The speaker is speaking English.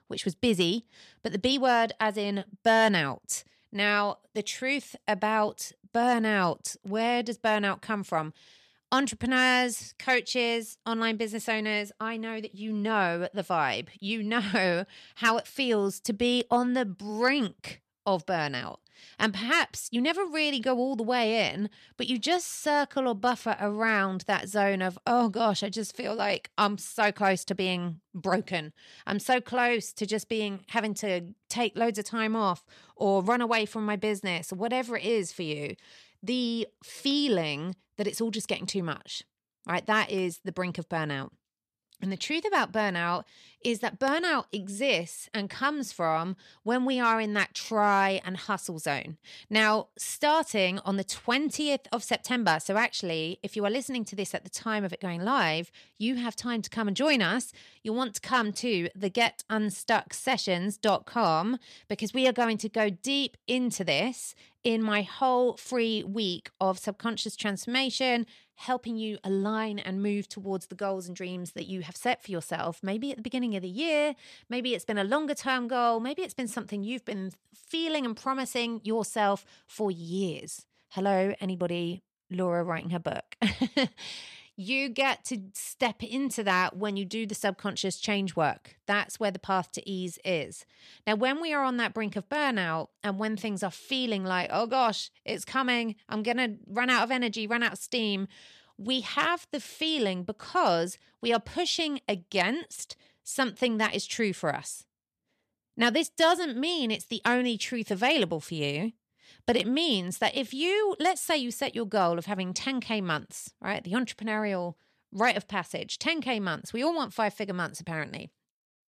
which was busy, but the B word as in burnout. Now, the truth about burnout, where does burnout come from? Entrepreneurs, coaches, online business owners, I know that you know the vibe. You know how it feels to be on the brink of burnout. And perhaps you never really go all the way in, but you just circle or buffer around that zone of, "Oh gosh, I just feel like I'm so close to being broken. I'm so close to just being having to take loads of time off or run away from my business, or whatever it is for you." the feeling that it's all just getting too much, right? That is the brink of burnout. And the truth about burnout is that burnout exists and comes from when we are in that try and hustle zone. Now, starting on the 20th of September, so actually, if you are listening to this at the time of it going live, you have time to come and join us. You'll want to come to the get sessions.com because we are going to go deep into this in my whole free week of subconscious transformation, helping you align and move towards the goals and dreams that you have set for yourself. Maybe at the beginning of the year, maybe it's been a longer term goal, maybe it's been something you've been feeling and promising yourself for years. Hello, anybody? Laura writing her book. You get to step into that when you do the subconscious change work. That's where the path to ease is. Now, when we are on that brink of burnout and when things are feeling like, oh gosh, it's coming, I'm going to run out of energy, run out of steam, we have the feeling because we are pushing against something that is true for us. Now, this doesn't mean it's the only truth available for you. But it means that if you, let's say you set your goal of having 10K months, right? The entrepreneurial rite of passage, 10K months. We all want five figure months, apparently.